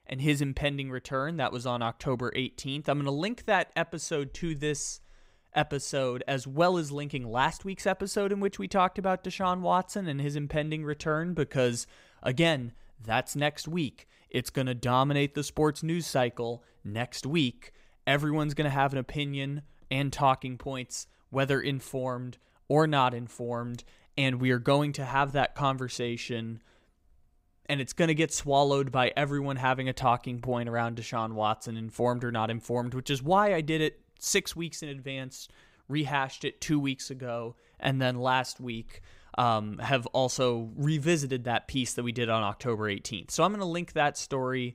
and his impending return. That was on October 18th. I'm going to link that episode to this episode, as well as linking last week's episode in which we talked about Deshaun Watson and his impending return, because again, that's next week. It's going to dominate the sports news cycle next week. Everyone's going to have an opinion and talking points, whether informed or not informed. And we are going to have that conversation. And it's going to get swallowed by everyone having a talking point around Deshaun Watson, informed or not informed, which is why I did it six weeks in advance, rehashed it two weeks ago, and then last week. Um, have also revisited that piece that we did on October 18th. So I'm going to link that story